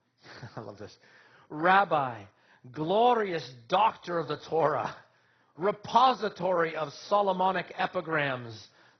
I love this. Rabbi, glorious doctor of the Torah, repository of Solomonic epigrams,